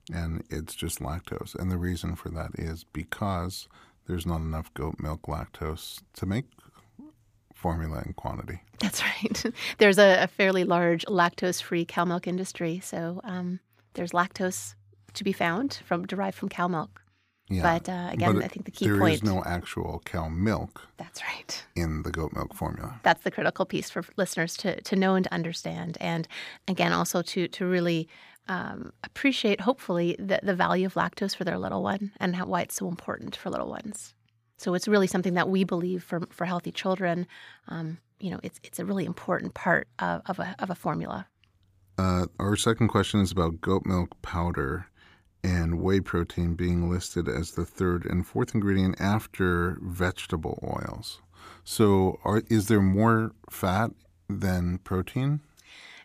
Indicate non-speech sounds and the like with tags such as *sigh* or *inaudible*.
and it's just lactose. And the reason for that is because there's not enough goat milk lactose to make formula in quantity. That's right. *laughs* there's a, a fairly large lactose-free cow milk industry, so um, there's lactose to be found from derived from cow milk. Yeah, but uh, again, but it, I think the key there point there is no actual cow milk. That's right in the goat milk formula. That's the critical piece for listeners to, to know and to understand, and again, also to to really um, appreciate. Hopefully, the, the value of lactose for their little one and how, why it's so important for little ones. So it's really something that we believe for for healthy children. Um, you know, it's it's a really important part of, of a of a formula. Uh, our second question is about goat milk powder and whey protein being listed as the third and fourth ingredient after vegetable oils so are, is there more fat than protein